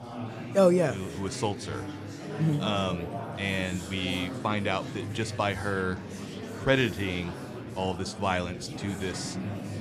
oh yeah who, who assaults her mm-hmm. um and we find out that just by her crediting all of this violence to this